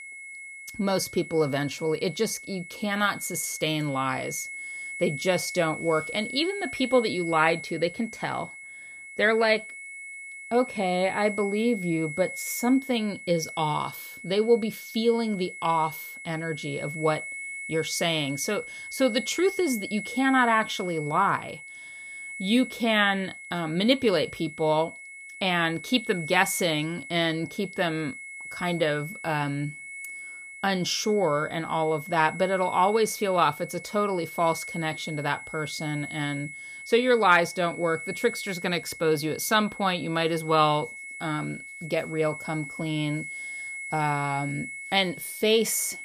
most people eventually it just you cannot sustain lies they just don't work and even the people that you lied to they can tell they're like okay I believe you but something is off they will be feeling the off energy of what you're saying so so the truth is that you cannot actually lie you can um, manipulate people and keep them guessing and keep them kind of um, unsure and all of that, but it'll always feel off. It's a totally false connection to that person. And so your lies don't work. The trickster's going to expose you at some point. You might as well um, get real, come clean, um, and face